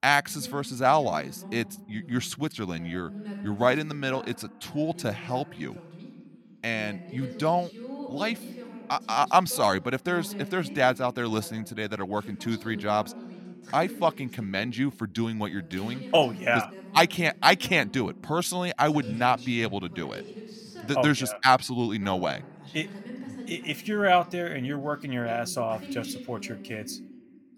axes versus allies. it's you're Switzerland you're you're right in the middle. It's a tool to help you and you don't life i am sorry, but if there's if there's dads out there listening today that are working two or three jobs, I fucking commend you for doing what you're doing. Oh yeah I can't I can't do it personally. I would not be able to do it. Th- oh, there's yeah. just absolutely no way it if you're out there and you're working your ass off to support your kids.